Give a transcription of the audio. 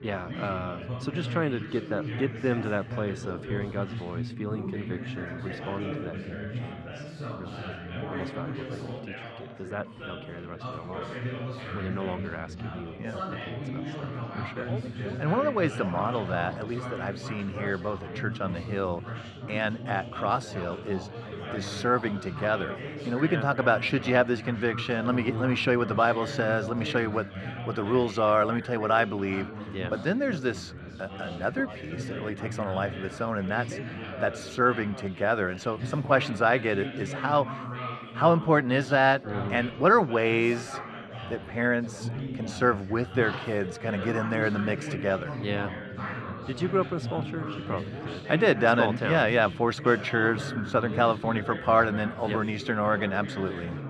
Yeah. Uh, so just trying to get that, get them to that place of hearing God's voice, feeling conviction, responding to that conviction is really the most valuable thing you could teach your kid because that they'll carry the rest of their life when they're no longer asking you yeah. opinions about stuff for sure. Mm. And one of the ways to model that, at least that I've seen here, both at Church on the Hill mm-hmm. and at Cross Hill, is is serving together. You know, we yeah. can talk about should you have this conviction? Let mm-hmm. me let me show you what the Bible says. Let me show you what, what the rules are. Let me tell you what I believe. Yeah. But then there's this uh, another piece that really takes on a life of its own and that's that's serving together. And so some questions I get is how how important is that? Mm-hmm. And what are ways that parents can serve with their kids, kind of get in there in the mix together. Yeah. Did you grow up in a small church? You probably did. I did down small in town. Yeah, yeah. Four square church in Southern California for part and then over yep. in eastern Oregon. Absolutely.